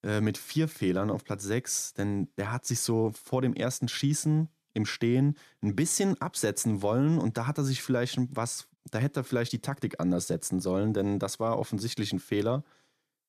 mit vier Fehlern auf Platz 6, denn der hat sich so vor dem ersten Schießen im Stehen ein bisschen absetzen wollen und da hat er sich vielleicht was, da hätte er vielleicht die Taktik anders setzen sollen, denn das war offensichtlich ein Fehler.